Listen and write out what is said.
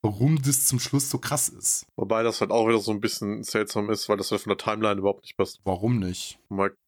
Warum das zum Schluss so krass ist? Wobei das halt auch wieder so ein bisschen seltsam ist, weil das halt von der Timeline überhaupt nicht passt. Warum nicht? Mal